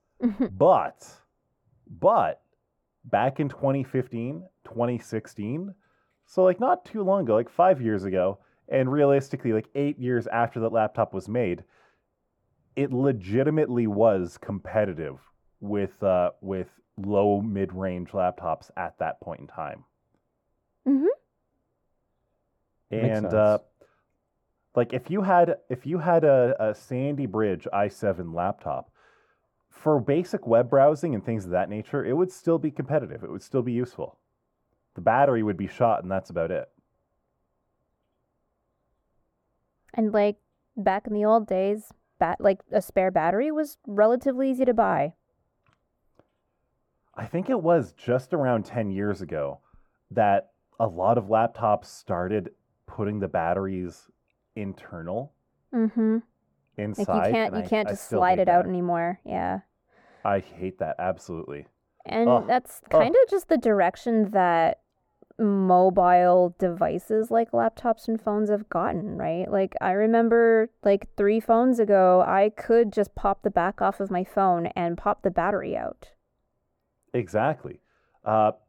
but but, back in 2015, 2016, so like not too long ago, like five years ago and realistically like eight years after that laptop was made, it legitimately was competitive with uh, with low mid-range laptops at that point in time. Mm-hmm. And Makes sense. Uh, like if you had if you had a, a Sandy bridge i7 laptop, for basic web browsing and things of that nature, it would still be competitive. It would still be useful. The battery would be shot, and that's about it. And, like, back in the old days, ba- like, a spare battery was relatively easy to buy. I think it was just around 10 years ago that a lot of laptops started putting the batteries internal. Mm-hmm. Inside, like you can't you can't I, just I slide it that. out anymore yeah i hate that absolutely and uh, that's uh, kind of just the direction that mobile devices like laptops and phones have gotten right like i remember like three phones ago i could just pop the back off of my phone and pop the battery out exactly uh